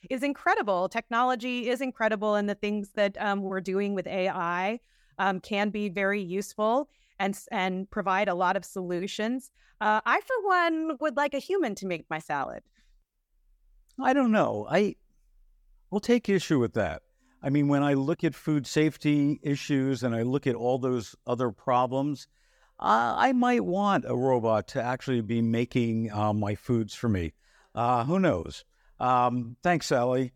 is incredible. Technology is incredible, and in the things that um, we're doing with AI. Um, can be very useful and and provide a lot of solutions. Uh, I, for one, would like a human to make my salad. I don't know. I will take issue with that. I mean, when I look at food safety issues and I look at all those other problems, uh, I might want a robot to actually be making uh, my foods for me., uh, who knows? Um, thanks, Sally.